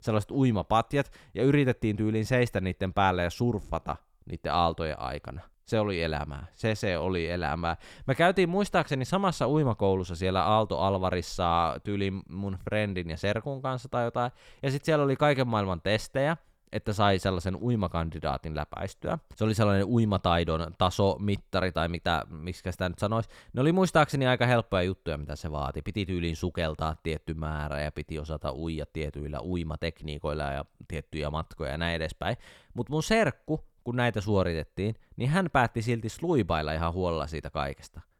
sellaiset uimapatjat, ja yritettiin tyylin seistä niiden päälle ja surfata niiden aaltojen aikana. Se oli elämää. Se, se oli elämää. Me käytiin muistaakseni samassa uimakoulussa siellä Aalto Alvarissa mun friendin ja serkun kanssa tai jotain. Ja sitten siellä oli kaiken maailman testejä että sai sellaisen uimakandidaatin läpäistyä. Se oli sellainen uimataidon tasomittari, tai mitä, miksi sitä nyt sanoisi. Ne oli muistaakseni aika helppoja juttuja, mitä se vaati. Piti tyyliin sukeltaa tietty määrä, ja piti osata uija tietyillä uimatekniikoilla, ja tiettyjä matkoja, ja näin edespäin. Mutta mun serkku, kun näitä suoritettiin, niin hän päätti silti sluibailla ihan huolella siitä kaikesta.